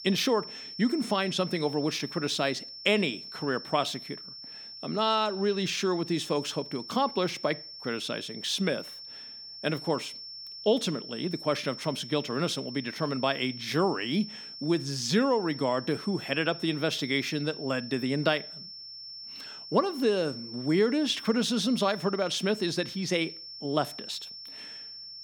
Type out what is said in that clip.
In short, you can find something over which to criticize any career prosecutor. I'm not really sure what these folks hope to accomplish by criticizing Smith. And of course, ultimately, the question of Trump's guilt or innocence will be determined by a jury with zero regard to who headed up the investigation that led to the indictment. One of the weirdest criticisms I've heard about Smith is that he's a leftist.